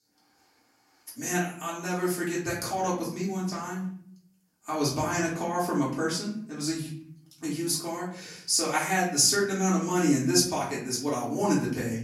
Man, I'll never forget that caught up with me one time. I was buying a car from a person, it was a, a used car. So I had a certain amount of money in this pocket that's what I wanted to pay.